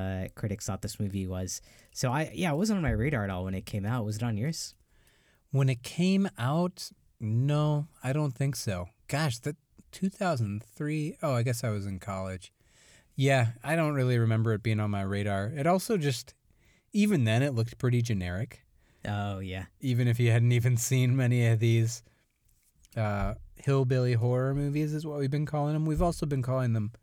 critics thought this movie was so i yeah it wasn't on my radar at all when it came out was it on yours when it came out no i don't think so gosh the 2003 oh i guess i was in college yeah i don't really remember it being on my radar it also just even then it looked pretty generic oh yeah even if you hadn't even seen many of these uh hillbilly horror movies is what we've been calling them we've also been calling them